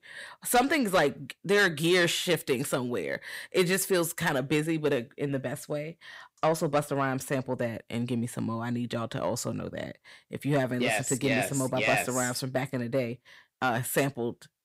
Something's like their gear shifting somewhere. It just feels kind of busy, but uh, in the best way. Also, Busta Rhymes sample that and give me some more. I need y'all to also know that. If you haven't yes, listened to Give yes, Me Some Mo by yes. Busta Rhymes from back in the day, uh sampled